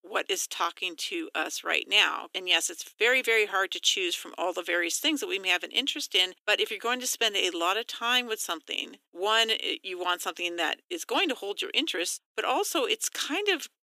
what is talking to us right now. And yes, it's very very hard to choose from all the various things that we may have an interest in, but if you're going to spend a lot of time with something, one you want something that is going to hold your interest, but also it's kind of